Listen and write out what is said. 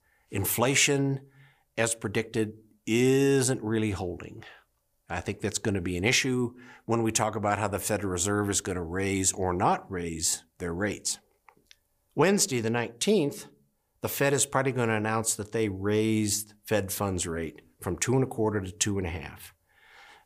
inflation, as predicted, isn't really holding. I think that's gonna be an issue when we talk about how the Federal Reserve is gonna raise or not raise their rates. Wednesday the nineteenth, the Fed is probably gonna announce that they raised Fed funds rate from two and a quarter to two and a half.